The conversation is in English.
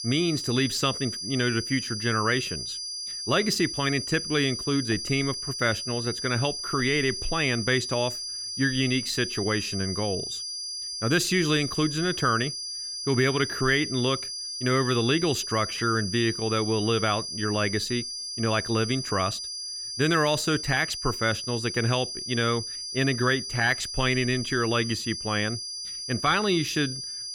means to leave something, you know, to the future generations. Legacy planning typically includes a team of professionals that's going to help create a plan based off your unique situation and goals. Now this usually includes an attorney who will be able to create and look, you know, over the legal structure and vehicle that will live out your legacy, you know, like a living trust. Then there are also tax professionals that can help, you know, integrate tax planning into your legacy plan. And finally, you should,